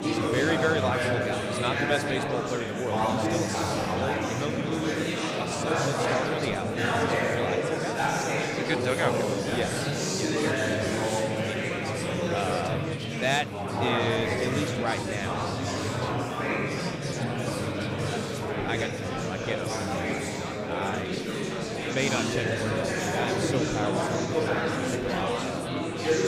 he's a very very likable guy. He's not the best baseball player in the world, but he's still a solid MLB player, a solid starter in the outfield, and he's a very likable guy. So he's a good dugout guy. Yes, yes. So, anyways, uh. That is at least right now the latest in, in Major League Baseball. No new news to report. I got to tell you though, I cannot wait till five o'clock. I may not check Twitter all night. I am so tired of scrolling through Twitter to figure out uh,